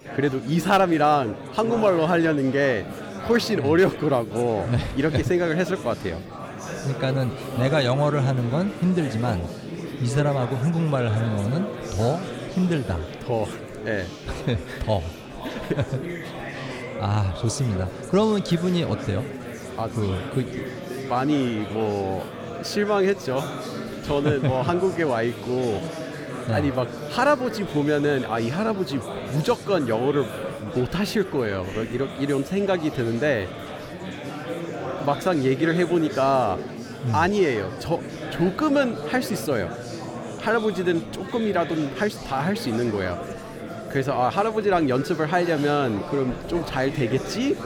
그래도 이 사람이랑 한국말로 하려는 게 훨씬 네. 어려울 거라고 이렇게 생각을 했을 것 같아요. 그러니까는 내가 영어를 하는 건 힘들지만 이 사람하고 한국말을 하는 거는 더 힘들다. 더예더아 네. 좋습니다. 그러면 기분이 어때요? 아그그 그... 많이 뭐 실망했죠. 저는 뭐 한국에 와 있고 네. 아니 막 할아버지 보면은 아이 할아버지 무조건 영어를 못하실 거예요. 이렇게, 이런 생각이 드는데 막상 얘기를 해보니까 아니에요. 음. 저 조금은 할수 있어요. 할아버지는 조금이라도 할, 다할수 있는 거예요. 그래서 아, 할아버지랑 연습을 하려면 그럼 좀잘 되겠지?